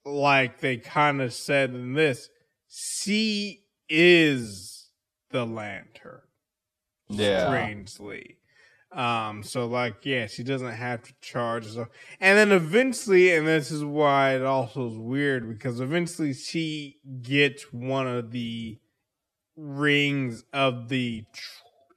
like they kind of said in this. She is the Lantern, strangely. Yeah. Um, so, like, yeah, she doesn't have to charge. So. And then eventually, and this is why it also is weird, because eventually she gets one of the rings of the